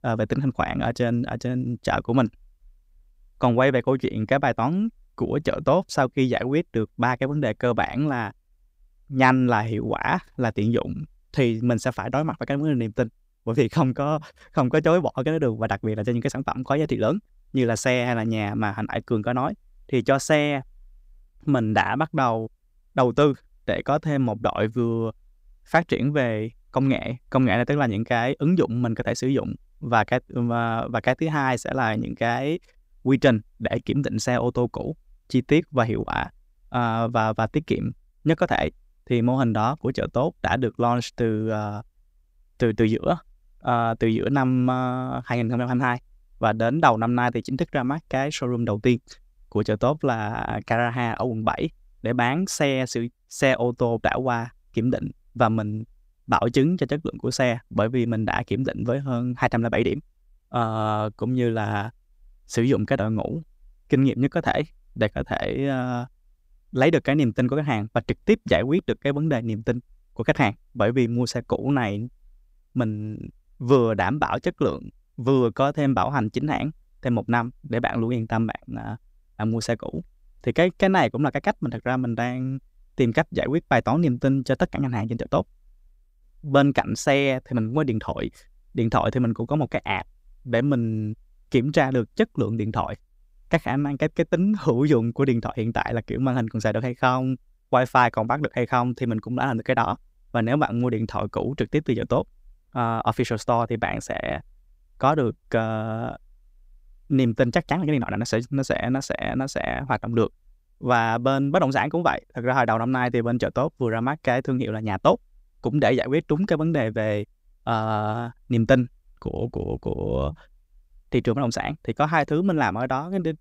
về tính thanh khoản ở trên ở trên chợ của mình. Còn quay về câu chuyện cái bài toán của chợ tốt sau khi giải quyết được ba cái vấn đề cơ bản là nhanh là hiệu quả là tiện dụng thì mình sẽ phải đối mặt với cái vấn đề niềm tin bởi vì không có không có chối bỏ cái đó được và đặc biệt là cho những cái sản phẩm có giá trị lớn như là xe hay là nhà mà hành hải cường có nói thì cho xe mình đã bắt đầu đầu tư để có thêm một đội vừa phát triển về công nghệ công nghệ là tức là những cái ứng dụng mình có thể sử dụng và cái và, và cái thứ hai sẽ là những cái quy trình để kiểm định xe ô tô cũ chi tiết và hiệu quả uh, và và tiết kiệm nhất có thể thì mô hình đó của chợ tốt đã được launch từ uh, từ từ giữa uh, từ giữa năm uh, 2022 và đến đầu năm nay thì chính thức ra mắt cái showroom đầu tiên của chợ tốt là Caraha ở quận 7 để bán xe xe, xe ô tô đã qua kiểm định và mình bảo chứng cho chất lượng của xe bởi vì mình đã kiểm định với hơn 207 điểm à, cũng như là sử dụng cái đội ngũ kinh nghiệm nhất có thể để có thể uh, lấy được cái niềm tin của khách hàng và trực tiếp giải quyết được cái vấn đề niềm tin của khách hàng bởi vì mua xe cũ này mình vừa đảm bảo chất lượng, vừa có thêm bảo hành chính hãng thêm một năm để bạn luôn yên tâm bạn à, à, mua xe cũ. Thì cái cái này cũng là cái cách mình thật ra mình đang tìm cách giải quyết bài toán niềm tin cho tất cả ngành hàng trên chợ tốt bên cạnh xe thì mình cũng có điện thoại điện thoại thì mình cũng có một cái app để mình kiểm tra được chất lượng điện thoại các khả năng các cái tính hữu dụng của điện thoại hiện tại là kiểu màn hình còn xài được hay không wifi còn bắt được hay không thì mình cũng đã làm được cái đó và nếu bạn mua điện thoại cũ trực tiếp từ chợ tốt uh, official store thì bạn sẽ có được uh, niềm tin chắc chắn là cái điện thoại là nó, nó sẽ nó sẽ nó sẽ nó sẽ hoạt động được và bên bất động sản cũng vậy thật ra hồi đầu năm nay thì bên chợ tốt vừa ra mắt cái thương hiệu là nhà tốt cũng để giải quyết đúng cái vấn đề về uh, niềm tin của của của thị trường bất động sản thì có hai thứ mình làm ở đó cái thứ,